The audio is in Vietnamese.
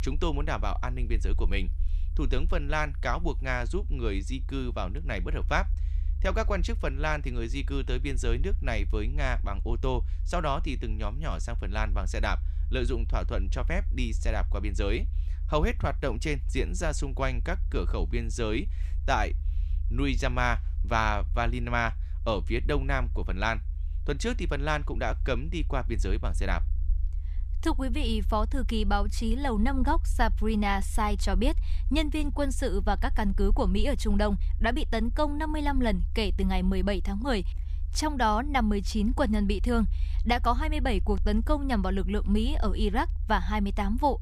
chúng tôi muốn đảm bảo an ninh biên giới của mình. Thủ tướng Phần Lan cáo buộc Nga giúp người di cư vào nước này bất hợp pháp. Theo các quan chức Phần Lan, thì người di cư tới biên giới nước này với Nga bằng ô tô, sau đó thì từng nhóm nhỏ sang Phần Lan bằng xe đạp, lợi dụng thỏa thuận cho phép đi xe đạp qua biên giới. Hầu hết hoạt động trên diễn ra xung quanh các cửa khẩu biên giới tại Nuijama và Valinma ở phía đông nam của Phần Lan. Tuần trước thì Phần Lan cũng đã cấm đi qua biên giới bằng xe đạp. Thưa quý vị, Phó Thư ký báo chí Lầu Năm Góc Sabrina Sai cho biết, nhân viên quân sự và các căn cứ của Mỹ ở Trung Đông đã bị tấn công 55 lần kể từ ngày 17 tháng 10, trong đó 59 quân nhân bị thương. Đã có 27 cuộc tấn công nhằm vào lực lượng Mỹ ở Iraq và 28 vụ